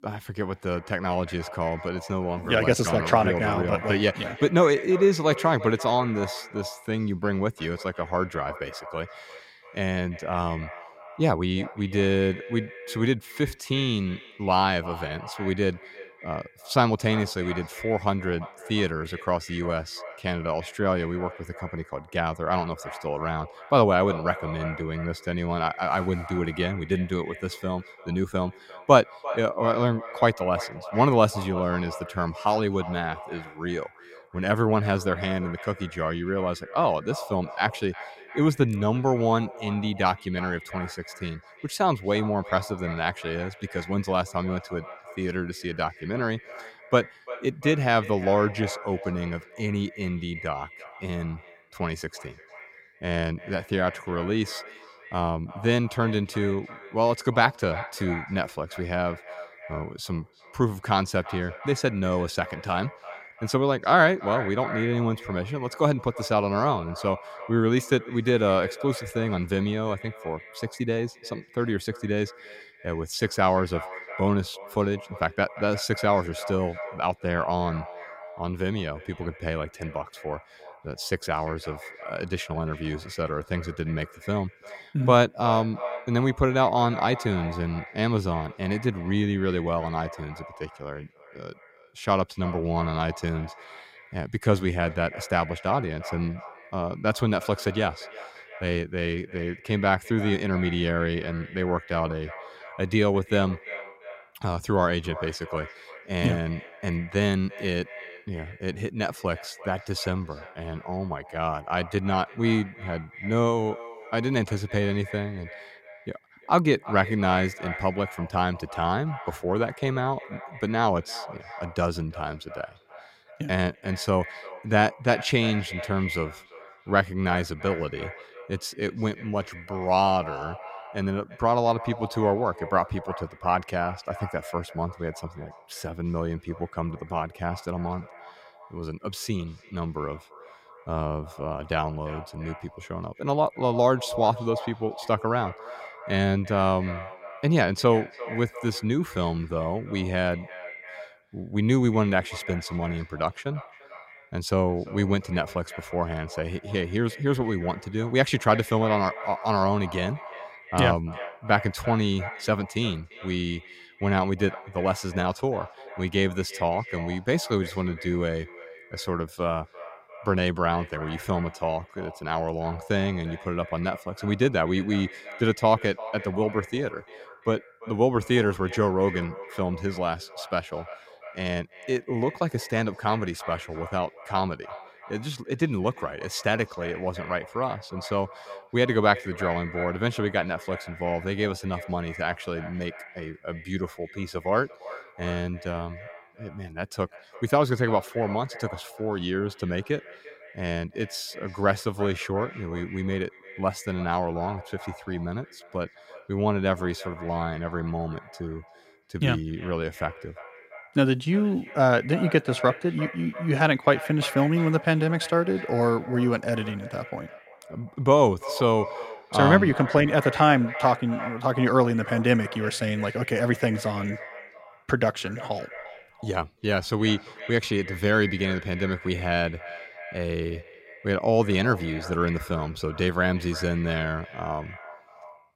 i forget what the technology is called but it's no longer yeah electric. i guess it's electronic it's real, now real, but, but like, yeah. yeah but no it, it is electronic but it's on this this thing you bring with you it's like a hard drive basically and um yeah we we did we so we did 15 live events so we did uh, simultaneously we did 400 theaters across the us canada australia we worked with a company called gather i don't know if they're still around by the way i wouldn't recommend doing this to anyone i, I wouldn't do it again we didn't do it with this film the new film but you know, i learned quite the lessons one of the lessons you learn is the term hollywood math is real when everyone has their hand in the cookie jar you realize like oh this film actually it was the number one indie documentary of 2016 which sounds way more impressive than it actually is because when's the last time you went to a Theater to see a documentary, but it did have the largest opening of any indie doc in 2016, and that theatrical release um, then turned into well. Let's go back to to Netflix. We have uh, some proof of concept here. They said no a second time, and so we're like, all right, well, we don't need anyone's permission. Let's go ahead and put this out on our own. And so we released it. We did a exclusive thing on Vimeo, I think, for 60 days, some 30 or 60 days, yeah, with six hours of Bonus footage. In fact, that that six hours are still out there on on Vimeo. People could pay like ten bucks for the six hours of additional interviews, et cetera, things that didn't make the film. Mm-hmm. But um, and then we put it out on iTunes and Amazon, and it did really, really well on iTunes in particular. And, uh, shot up to number one on iTunes because we had that established audience, and uh, that's when Netflix said yes. They they they came back through the intermediary and they worked out a, a deal with them uh through our agent basically and yeah. and then it yeah you know, it hit Netflix that December and oh my god I did not we had no I didn't anticipate anything and yeah you know, I'll get recognized in public from time to time before that came out but now it's you know a dozen times a day yeah. and and so that that changed in terms of recognizability it's it went much broader and then it brought a lot of people to our work it brought people to the podcast i think that first month we had something like 7 million people come to the podcast in a month it was an obscene number of, of uh, downloads and new people showing up and a, lot, a large swath of those people stuck around and, um, and yeah and so with this new film though we had we knew we wanted to actually spend some money in production and so we went to netflix beforehand and say hey, hey here's here's what we want to do we actually tried to film it on our on our own again yeah. um back in 2017 we went out and we did the less is now tour and we gave this talk and we basically we just wanted to do a a sort of uh brene brown thing where you film a talk it's an hour long thing and you put it up on netflix and we did that we we did a talk at at the wilbur theater but the wilbur theaters where joe rogan filmed his last special and it looked like a stand-up comedy special without comedy it just it didn't look right aesthetically it wasn't right for us and so we had to go back to the drawing board eventually we got netflix involved they gave us enough money to actually make a, a beautiful piece of art and um, it, man that took we thought it was going to take about four months it took us four years to make it and it's aggressively short you know, we, we made it less than an hour long it's 53 minutes but we wanted every sort of line every moment to, to yeah. be really effective now, did you uh, didn't you get disrupted? You, you, you hadn't quite finished filming when the pandemic started, or were you in editing at that point? Both. So, so um, I remember you complained at the time, talking talking to early in the pandemic, you were saying like, okay, everything's on production halt. Yeah, yeah. So we we actually at the very beginning of the pandemic, we had a we had all the interviews that are in the film. So Dave Ramsey's in there, um,